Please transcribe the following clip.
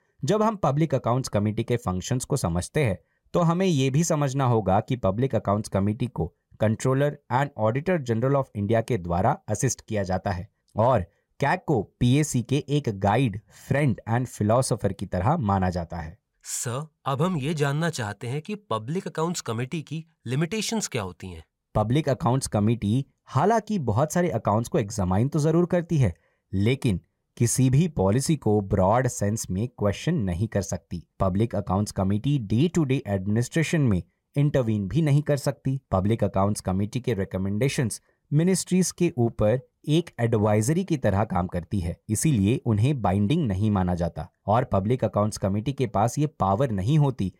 जब हम public accounts committee के फंक्शंस को समझते हैं तो हमें ये भी समझना होगा कि पब्लिक अकाउंट्स कमेटी को controller and auditor general of India के द्वारा असिस्ट किया जाता है और कैक को पीएसी के एक गाइड फ्रेंड एंड फिलोसोफर की तरह माना जाता है सर अब हम ये जानना चाहते हैं कि पब्लिक अकाउंट्स कमेटी की लिमिटेशंस क्या होती हैं। पब्लिक अकाउंट्स कमेटी हालांकि बहुत सारे अकाउंट्स को एग्जामाइन तो जरूर करती है लेकिन किसी भी पॉलिसी को ब्रॉड सेंस में क्वेश्चन नहीं कर सकती public accounts committee day to day administration में इंटरवीन भी नहीं कर सकती पब्लिक अकाउंट्स कमेटी के रिकमेंडेशन मिनिस्ट्रीज के ऊपर एक एडवाइजरी की तरह काम करती है इसीलिए उन्हें बाइंडिंग नहीं माना जाता और पब्लिक अकाउंट्स कमेटी के पास ये पावर नहीं होती